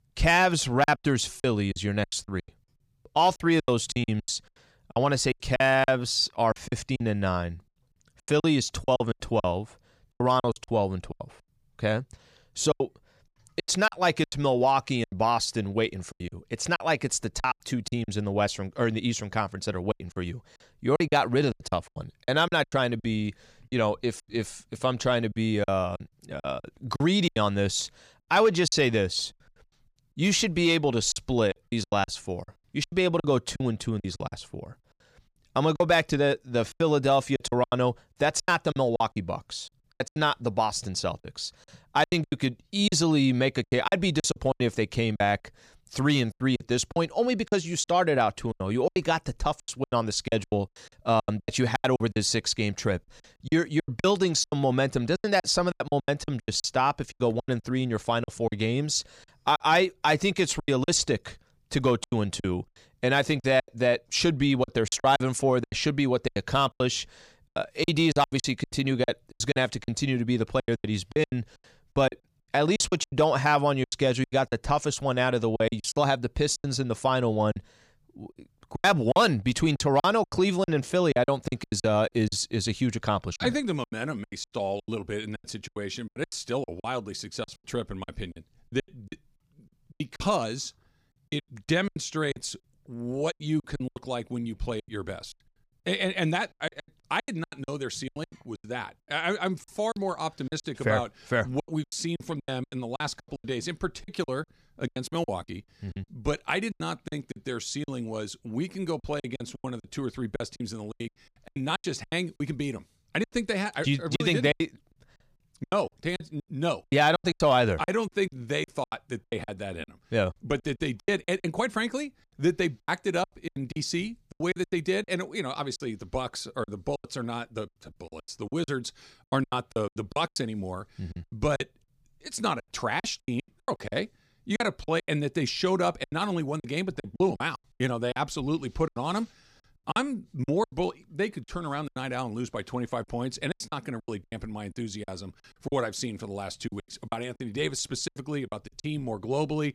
Cavs, Raptors, Philly is your next three. All three of those teams, I want to say, Cavs are 15 and nine. Philly is 12 and 12. Toronto's 12 and 12. Okay, so. It's not like it's Milwaukee and Boston waiting for you. It's not like it's the top two teams in the Western or in the Eastern Conference that are waiting for you. You already got rid of the tough one. And I'm not trying to be, you know, if if if I'm trying to be uh, uh, greedy on this, I would just say this: you should be able to split these last four. You should be able to go two and two in these last four. I'm going to go back to the the Philadelphia Toronto. That's not the Milwaukee Bucks. That's not the Boston Celtics. I think you could easily make a case. I'd be disappointed if they came back three and three at this point, only because you started out two and zero. You already got the toughest win on the schedule um, that you had over this six game trip. You're you're building some momentum. Doesn't that some of that momentum just stop if you go one and three in your final four games? I I, I think it's realistic to go two and two, and I think that that should be what they're striving for. That should be what they accomplish. Uh, Ad is obviously continue get is going to have to continue to be the player that he's been, but at least what you don't have on your schedule, you got the toughest one out of the way. You still have the Pistons in the final one. Grab one between Toronto, Cleveland, and Philly. I don't think is uh, is is a huge accomplishment. I think the momentum may stall a little bit in that situation, but it's still a wildly successful trip in my opinion. That th- because it demonstrates what you can look like when you play at your best. And, and that, I, I, I did not know their ceiling was that. I, I'm far more optimistic fair, about fair. what we've seen from them in the last couple of days, in particular against Milwaukee. Mm-hmm. But I did not think that their ceiling was we can go play against one of the two or three best teams in the league and not just hang, we can beat them. I didn't think they had. Do, really do you think didn't. they no tans, n- no yeah i don't think so either i don't think they thought that they had that in them yeah but that they did and, and quite frankly that they backed it up in dc the way that they did and it, you know obviously the bucks or the bullets are not the, the bullets the wizards are not the, the bucks anymore mm-hmm. but it's not a trash team they're okay you got to play and that they showed up and not only won the game but they blew them out you know they absolutely put it on them I'm more bull. They could turn around the night out and lose by 25 points, and it's not going to really dampen my enthusiasm for what I've seen for the last two weeks about Anthony Davis specifically, about the team more globally.